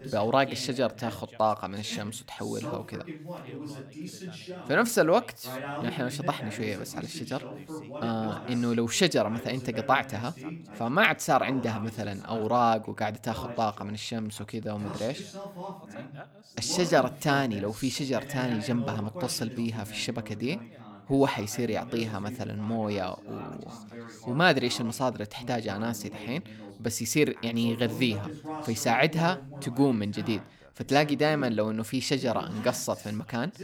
باوراق الشجر تاخذ طاقه من الشمس وتحولها وكذا في نفس الوقت احنا شطحنا شويه بس على الشجر انه لو شجره مثلا انت قطعتها فما عاد صار عندها مثلا اوراق وقاعده تاخذ طاقه من الشمس وكذا وما ادري الشجره الثانيه لو في شجر تاني جنبها متصل بيها في الشبكه دي هو حيصير يعطيها مثلا مويه و... وما ادري ايش المصادر تحتاجها ناسي دحين بس يصير يعني يغذيها فيساعدها تقوم من جديد فتلاقي دائما لو انه في شجره انقصت من مكان